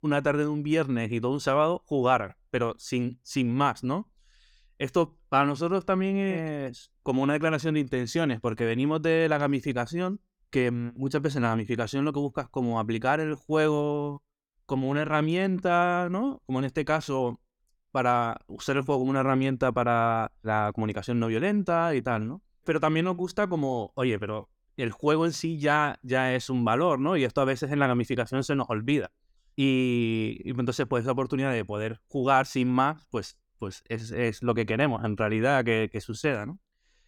una tarde de un viernes y todo un sábado, jugar, pero sin. sin más, ¿no? Esto para nosotros también es como una declaración de intenciones, porque venimos de la gamificación. Que muchas veces en la gamificación lo que buscas es como aplicar el juego como una herramienta, ¿no? Como en este caso, para usar el juego como una herramienta para la comunicación no violenta y tal, ¿no? Pero también nos gusta como, oye, pero el juego en sí ya, ya es un valor, ¿no? Y esto a veces en la gamificación se nos olvida. Y, y entonces, pues, esa oportunidad de poder jugar sin más, pues, pues, es, es lo que queremos, en realidad, que, que suceda, ¿no?